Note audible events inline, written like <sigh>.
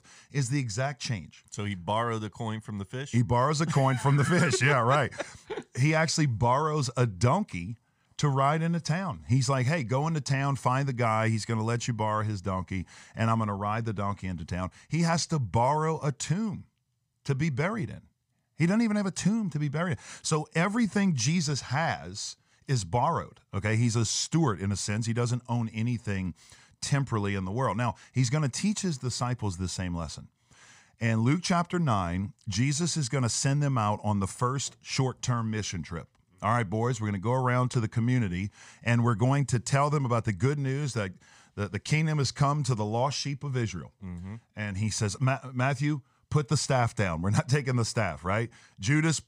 is the exact change. So he borrowed the coin from the fish. He borrows a coin from the <laughs> fish. Yeah, right. He actually borrows a donkey to ride into town. He's like, hey, go into town, find the guy. He's going to let you borrow his donkey, and I'm going to ride the donkey into town. He has to borrow a tomb to be buried in he doesn't even have a tomb to be buried in so everything jesus has is borrowed okay he's a steward in a sense he doesn't own anything temporally in the world now he's going to teach his disciples the same lesson And luke chapter 9 jesus is going to send them out on the first short-term mission trip all right boys we're going to go around to the community and we're going to tell them about the good news that the kingdom has come to the lost sheep of israel mm-hmm. and he says Mat- matthew Put the staff down. We're not taking the staff, right? Judas,